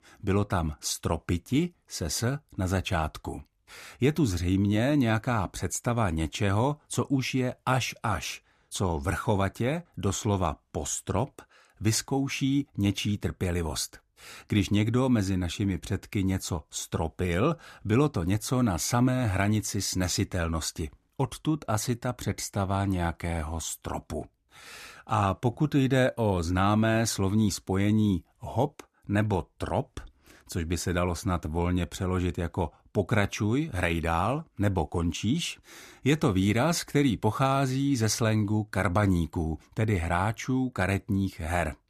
Bylo tam stropiti se s na začátku. Je tu zřejmě nějaká představa něčeho, co už je až až co vrchovatě, doslova postrop, vyskouší něčí trpělivost. Když někdo mezi našimi předky něco stropil, bylo to něco na samé hranici snesitelnosti. Odtud asi ta představa nějakého stropu. A pokud jde o známé slovní spojení hop nebo trop, což by se dalo snad volně přeložit jako pokračuj, hraj dál, nebo končíš, je to výraz, který pochází ze slengu karbaníků, tedy hráčů karetních her.